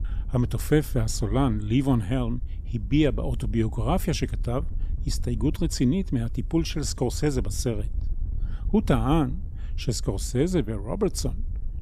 המתופף והסולן ליבון הלם הביע באוטוביוגרפיה שכתב הסתייגות רצינית מהטיפול של סקורסזה בסרט. הוא טען שסקורסזה ורוברטסון,